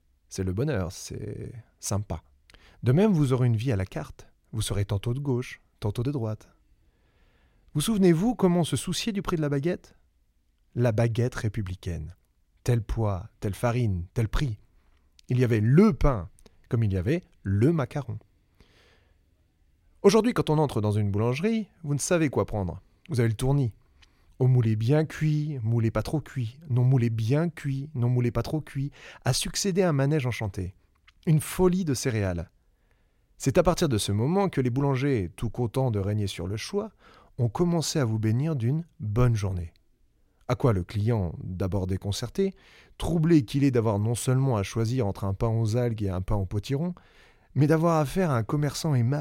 c'est le bonheur, c'est sympa. De même, vous aurez une vie à la carte. Vous serez tantôt de gauche, tantôt de droite. Vous souvenez-vous comment on se souciait du prix de la baguette La baguette républicaine. Tel poids, telle farine, tel prix. Il y avait le pain comme il y avait le macaron. Aujourd'hui quand on entre dans une boulangerie, vous ne savez quoi prendre, vous avez le tournis. Au moulet bien cuit, moulet pas trop cuit, non moulet bien cuit, non moulet pas trop cuit, a à succédé à un manège enchanté, une folie de céréales. C'est à partir de ce moment que les boulangers, tout contents de régner sur le choix, commençait à vous bénir d'une bonne journée à quoi le client d'abord déconcerté troublé qu'il est d'avoir non seulement à choisir entre un pain aux algues et un pain au potiron mais d'avoir affaire à un commerçant